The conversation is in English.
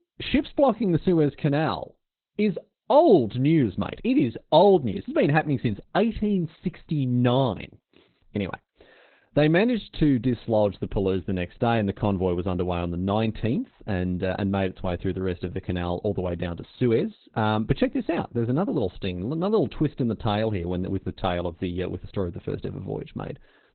ships blocking the Suez Canal is old news mate. It is old news. It's been happening since 1869, anyway. They managed to dislodge the Palouse the next day, and the convoy was underway on the nineteenth, and, uh, and made its way through the rest of the canal all the way down to Suez. Um, but check this out: there's another little sting, another little twist in the tail here, when, with the tale of the, uh, with the story of the first ever voyage made